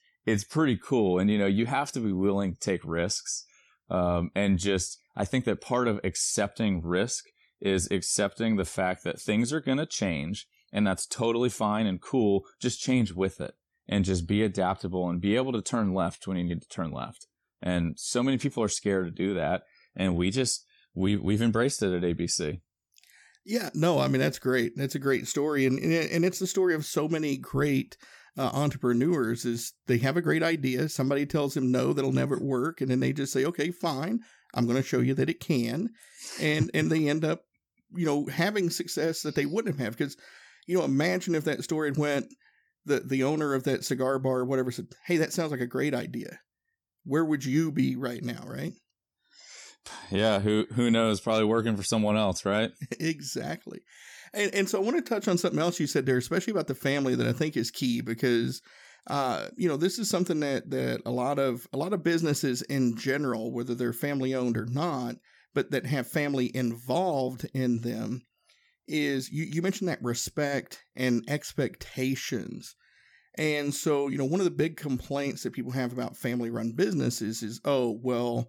it's pretty cool. And you know, you have to be willing to take risks. Um, and just, I think that part of accepting risk is accepting the fact that things are going to change and that's totally fine and cool. Just change with it and just be adaptable and be able to turn left when you need to turn left. And so many people are scared to do that. And we just, we, we've embraced it at ABC. Yeah, no, I mean that's great. That's a great story, and and it's the story of so many great uh, entrepreneurs. Is they have a great idea, somebody tells them no, that'll never work, and then they just say, okay, fine, I'm going to show you that it can, and and they end up, you know, having success that they wouldn't have because, you know, imagine if that story went the the owner of that cigar bar, or whatever, said, hey, that sounds like a great idea. Where would you be right now, right? Yeah, who who knows? Probably working for someone else, right? exactly. And and so I want to touch on something else you said there, especially about the family that I think is key, because uh, you know, this is something that, that a lot of a lot of businesses in general, whether they're family owned or not, but that have family involved in them, is you you mentioned that respect and expectations. And so, you know, one of the big complaints that people have about family run businesses is, oh, well,